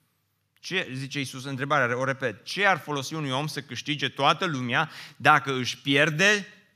Ce, zice Iisus, întrebarea, o repet, ce ar folosi unui om să câștige toată lumea dacă își pierde